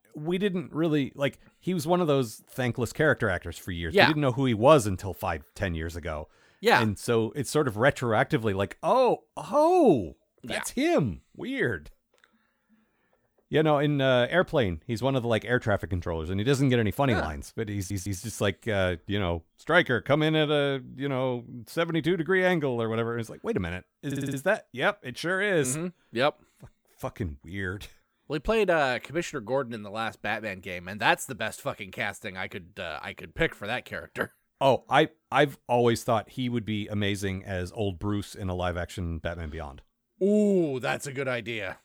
we didn't really like. He was one of those thankless character actors for years. Yeah, we didn't know who he was until five ten years ago. Yeah, and so it's sort of retroactively like, oh, oh, that's yeah. him. Weird. You yeah, know, in uh, airplane, he's one of the like air traffic controllers, and he doesn't get any funny yeah. lines. But he's just like, uh, you know, Striker, come in at a you know seventy two degree angle or whatever. And it's like, wait a minute, is that? Yep, it sure is. Mm-hmm. Yep, F- fucking weird. Well, he played uh, Commissioner Gordon in the last Batman game, and that's the best fucking casting I could uh, I could pick for that character. Oh, I I've always thought he would be amazing as old Bruce in a live action Batman Beyond. Ooh, that's a good idea.